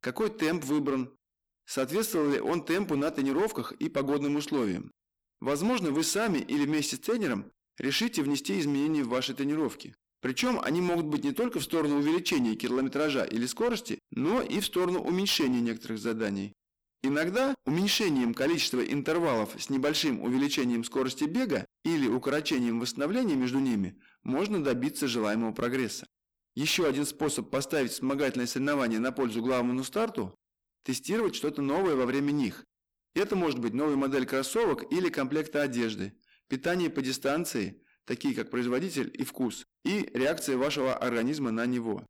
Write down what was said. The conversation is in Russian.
Какой темп выбран? Соответствовал ли он темпу на тренировках и погодным условиям? Возможно, вы сами или вместе с тренером решите внести изменения в ваши тренировки. Причем они могут быть не только в сторону увеличения километража или скорости, но и в сторону уменьшения некоторых заданий. Иногда уменьшением количества интервалов с небольшим увеличением скорости бега или укорочением восстановления между ними можно добиться желаемого прогресса. Еще один способ поставить вспомогательное соревнование на пользу главному старту – тестировать что-то новое во время них. Это может быть новая модель кроссовок или комплекта одежды, питание по дистанции, такие как производитель и вкус, и реакция вашего организма на него.